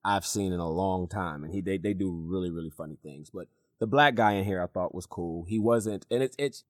I've seen in a long time, and he, they, they do really really funny things. But the black guy in here, I thought was cool. He wasn't. And it's